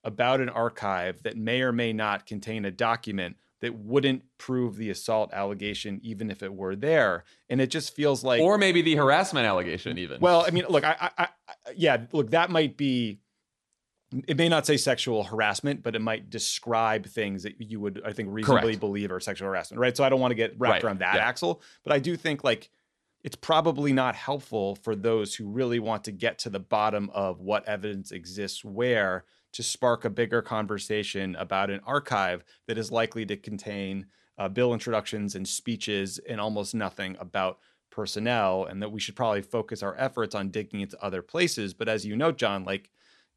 about an archive that may or may not contain a document that wouldn't prove the assault allegation, even if it were there. And it just feels like, or maybe the harassment allegation, even. Well, I mean, look, I, I, I yeah, look, that might be. It may not say sexual harassment, but it might describe things that you would, I think, reasonably Correct. believe are sexual harassment, right? So I don't want to get wrapped right. around that yeah. axle, but I do think like it's probably not helpful for those who really want to get to the bottom of what evidence exists where to spark a bigger conversation about an archive that is likely to contain uh, bill introductions and speeches and almost nothing about personnel and that we should probably focus our efforts on digging into other places but as you know john like